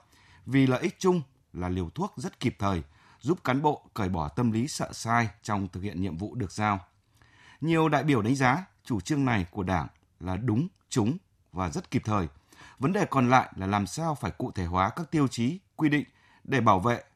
vì lợi ích chung là liều thuốc rất kịp thời giúp cán bộ cởi bỏ tâm lý sợ sai trong thực hiện nhiệm vụ được giao. Nhiều đại biểu đánh giá chủ trương này của Đảng là đúng, trúng và rất kịp thời. Vấn đề còn lại là làm sao phải cụ thể hóa các tiêu chí, quy định để bảo vệ